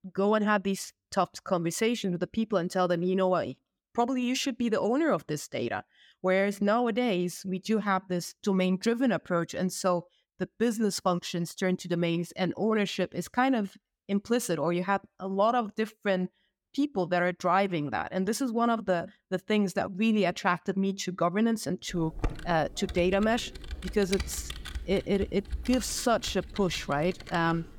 go and have these tough conversations with the people and tell them, you know what, probably you should be the owner of this data. Whereas nowadays, we do have this domain driven approach. And so, the business functions turn to domains, and ownership is kind of implicit. Or you have a lot of different people that are driving that. And this is one of the the things that really attracted me to governance and to uh, to data mesh because it's it, it, it gives such a push, right? Um,